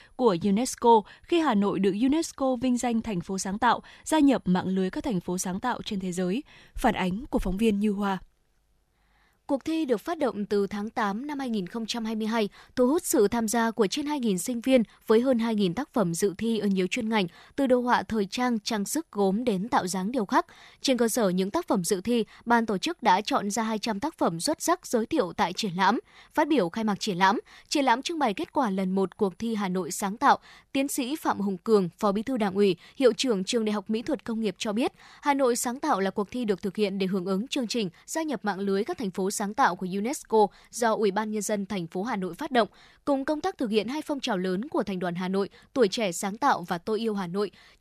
của UNESCO khi Hà Nội được UNESCO vinh danh thành phố sáng tạo, gia nhập mạng lưới các thành phố sáng tạo trên thế giới. Phản ánh của phóng viên Như Hoa. Cuộc thi được phát động từ tháng 8 năm 2022, thu hút sự tham gia của trên 2.000 sinh viên với hơn 2.000 tác phẩm dự thi ở nhiều chuyên ngành, từ đồ họa thời trang, trang sức gốm đến tạo dáng điều khắc. Trên cơ sở những tác phẩm dự thi, ban tổ chức đã chọn ra 200 tác phẩm xuất sắc giới thiệu tại triển lãm. Phát biểu khai mạc triển lãm, triển lãm trưng bày kết quả lần một cuộc thi Hà Nội sáng tạo, Tiến sĩ Phạm Hùng Cường, Phó Bí thư Đảng ủy, hiệu trưởng Trường Đại học Mỹ thuật Công nghiệp cho biết, Hà Nội Sáng tạo là cuộc thi được thực hiện để hưởng ứng chương trình Gia nhập mạng lưới các thành phố sáng tạo của UNESCO do Ủy ban Nhân dân thành phố Hà Nội phát động, cùng công tác thực hiện hai phong trào lớn của thành đoàn Hà Nội, tuổi trẻ sáng tạo và tôi yêu Hà Nội.